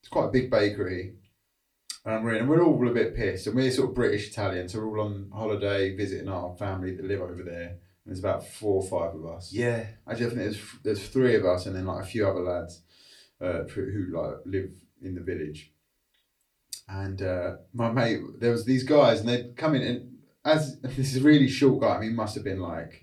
it's quite a big bakery. And we're in, and we're all a bit pissed. And we're sort of British Italian. So we're all on holiday visiting our family that live over there. And there's about four or five of us. Yeah. Actually, I think there's, there's three of us, and then like a few other lads uh, for, who like live in the village. And uh, my mate, there was these guys and they'd come in and as and this is a really short guy, I mean, he must've been like